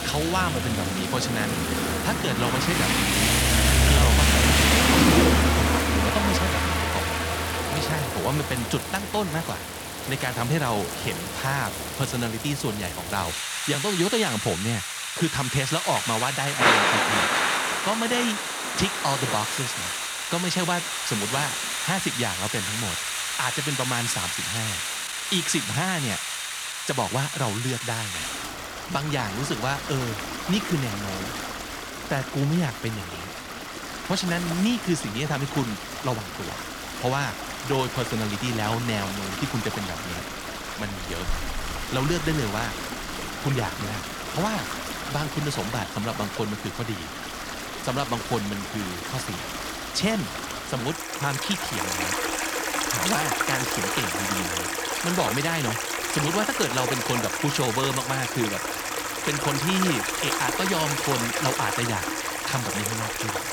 ขาว่ามาเป็นแบบนี้เพราะฉะนั้นถ้าเกิดเราไม่ใช่แบบนี้เราต้องไปแบบต้องเป็นแบบนี้หรือเปล่าวะหรือว่าต้องไม่ใช่แบบนี้หรือเปล่าวะไม่ใช่ผมว่ามันเป็นจุดตั้งต้นมากกว่าในการทำให้เราเห็นภาพ personality ส่วนใหญ่ของเราอย่างต้องยกตัวอย่างผมเนี่ยคือทำเทสแล้วออกมาว่าได้ INTP ก็ไม่ได้ tick all the boxes นะก็ไม่ใช่ว่าสมมติว่า50อย่างเราเป็นทั้งหมดอาจจะเป็นประมาณ35อีก15เนี um, Desp- ex- ่ยจะบอกว่าเราเลือกได้นะบางอย่างรู้สึกว่าเออนี่คือแนวโน้มแต่กูไม่อยากเป็นอย่างนี้เพราะฉะนั้นนี่คือสิ่งที่ทำให้คุณระวังตัวเพราะว่าโดย personality แล้วแนวโน้มที่คุณจะเป็นแบบนี้มันมีเยอะเราเลือกได้เลยว่าคุณอยากไม่ล่ะเพราะว่าบางคุณสมบัติสําหรับบางคนมันคือข้อดีสําหรับบางคนมันคือข้อเสียเช่นสมมุติความขี้เถียงอย่างเงี้ยถามว่าการเถียงเก่งมันดีไหมมันบอกไม่ได้เนาะสมมุติว่าถ้าเกิดเราเป็นคนแบบผูชว์เวอร์มากๆคือแบบเป็นคนที่เอะอะก็ยอมคนเราอาจจะอยากทาแบบนี้ให้มากขึ้น